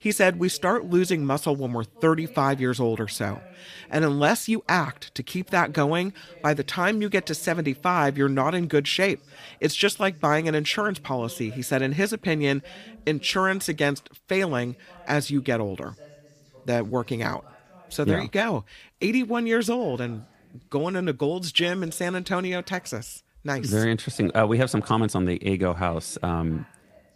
He said, We start losing muscle when we're 35 years old or so. And unless you act to keep that going, by the time you get to 75, you're not in good shape. It's just like buying an insurance policy. He said, In his opinion, insurance against failing as you get older, that working out. So there yeah. you go, eighty-one years old and going into Gold's Gym in San Antonio, Texas. Nice. Very interesting. Uh, we have some comments on the ego house. Um,